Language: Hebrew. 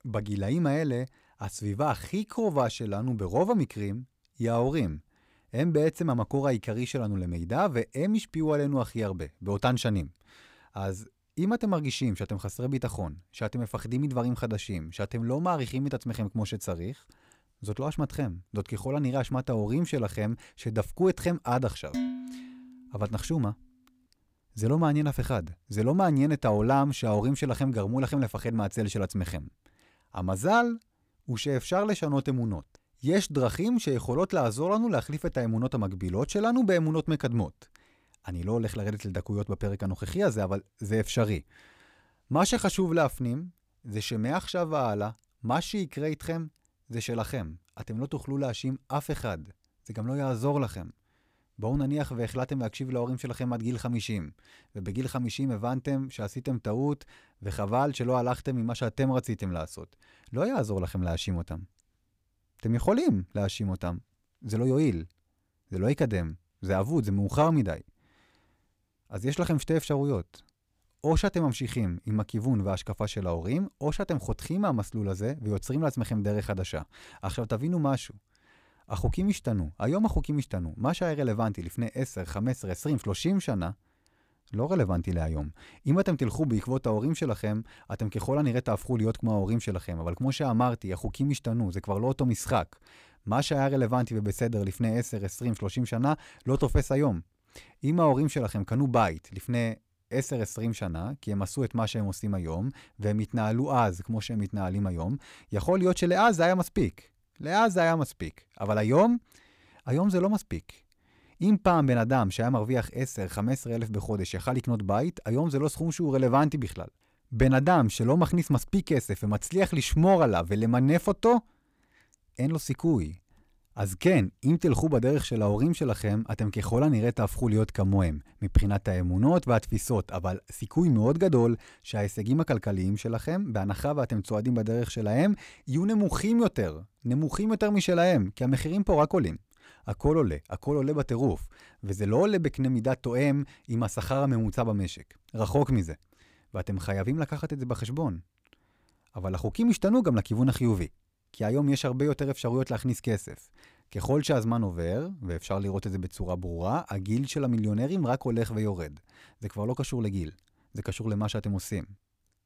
בגילאים האלה, הסביבה הכי קרובה שלנו, ברוב המקרים, היא ההורים. הם בעצם המקור העיקרי שלנו למידע, והם השפיעו עלינו הכי הרבה, באותן שנים. אז אם אתם מרגישים שאתם חסרי ביטחון, שאתם מפחדים מדברים חדשים, שאתם לא מעריכים את עצמכם כמו שצריך, זאת לא אשמתכם. זאת ככל הנראה אשמת ההורים שלכם שדפקו אתכם עד עכשיו. אבל תנחשו מה, זה לא מעניין אף אחד. זה לא מעניין את העולם שההורים שלכם גרמו לכם לפחד מהצל של עצמכם. המזל הוא שאפשר לשנות אמונות. יש דרכים שיכולות לעזור לנו להחליף את האמונות המקבילות שלנו באמונות מקדמות. אני לא הולך לרדת לדקויות בפרק הנוכחי הזה, אבל זה אפשרי. מה שחשוב להפנים, זה שמעכשיו והלאה, מה שיקרה איתכם, זה שלכם. אתם לא תוכלו להאשים אף אחד. זה גם לא יעזור לכם. בואו נניח והחלטתם להקשיב להורים שלכם עד גיל 50, ובגיל 50 הבנתם שעשיתם טעות, וחבל שלא הלכתם עם מה שאתם רציתם לעשות. לא יעזור לכם להאשים אותם. אתם יכולים להאשים אותם, זה לא יועיל, זה לא יקדם, זה אבוד, זה מאוחר מדי. אז יש לכם שתי אפשרויות. או שאתם ממשיכים עם הכיוון וההשקפה של ההורים, או שאתם חותכים מהמסלול הזה ויוצרים לעצמכם דרך חדשה. עכשיו תבינו משהו, החוקים השתנו, היום החוקים השתנו. מה שהיה רלוונטי לפני 10, 15, 20, 30 שנה, לא רלוונטי להיום. אם אתם תלכו בעקבות ההורים שלכם, אתם ככל הנראה תהפכו להיות כמו ההורים שלכם, אבל כמו שאמרתי, החוקים השתנו, זה כבר לא אותו משחק. מה שהיה רלוונטי ובסדר לפני 10, 20, 30 שנה, לא תופס היום. אם ההורים שלכם קנו בית לפני 10, 20 שנה, כי הם עשו את מה שהם עושים היום, והם התנהלו אז כמו שהם מתנהלים היום, יכול להיות שלאז זה היה מספיק. לאז זה היה מספיק, אבל היום? היום זה לא מספיק. אם פעם בן אדם שהיה מרוויח 10-15 אלף בחודש יכל לקנות בית, היום זה לא סכום שהוא רלוונטי בכלל. בן אדם שלא מכניס מספיק כסף ומצליח לשמור עליו ולמנף אותו, אין לו סיכוי. אז כן, אם תלכו בדרך של ההורים שלכם, אתם ככל הנראה תהפכו להיות כמוהם, מבחינת האמונות והתפיסות, אבל סיכוי מאוד גדול שההישגים הכלכליים שלכם, בהנחה ואתם צועדים בדרך שלהם, יהיו נמוכים יותר, נמוכים יותר משלהם, כי המחירים פה רק עולים. הכל עולה, הכל עולה בטירוף, וזה לא עולה בקנה מידה תואם עם השכר הממוצע במשק, רחוק מזה. ואתם חייבים לקחת את זה בחשבון. אבל החוקים השתנו גם לכיוון החיובי, כי היום יש הרבה יותר אפשרויות להכניס כסף. ככל שהזמן עובר, ואפשר לראות את זה בצורה ברורה, הגיל של המיליונרים רק הולך ויורד. זה כבר לא קשור לגיל, זה קשור למה שאתם עושים.